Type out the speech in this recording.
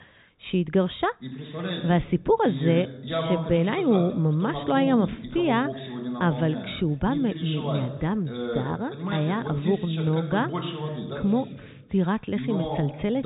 שהיא התגרשה. והסיפור הזה, שבעיניי הוא ממש לא היה מפתיע, אבל כשהוא בא מ- מ- מאדם זר, היה עבור נוגה כמו סטירת לחי